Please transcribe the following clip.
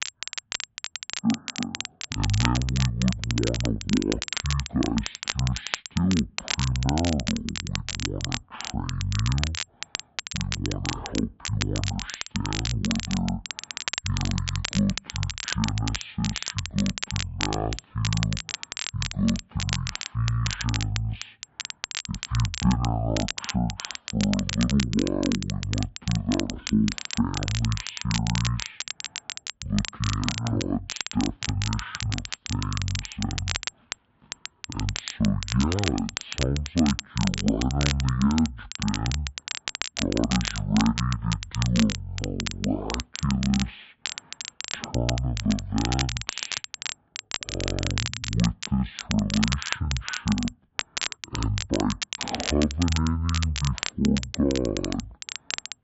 Yes, sir. And then we would want to walk you guys through still premarital. We'd want to train you. We want to help you understand whether you know you go through Genesis, you go through Matthew, you go through Ephesians. If you've been in our church for a little while, we went through that whole family series. Looking at mm-hmm. God's definition of things, and and so yeah, it sounds like you're right on the edge, Ben. God is ready to do a miraculous turn of events uh, with this relationship, and by covenanting before God